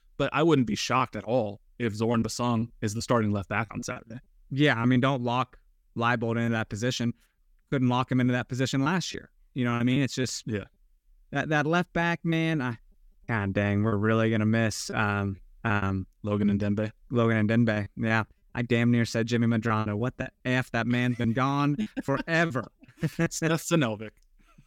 but i wouldn't be shocked at all if zoran basang is the starting left back on saturday yeah i mean don't lock leibold into that position couldn't lock him into that position last year you know what i mean it's just yeah. that, that left back man i God dang we're really gonna miss um, um, logan and denbe logan and denbe yeah i damn near said jimmy madrone what the f that man's been gone forever that's sanovic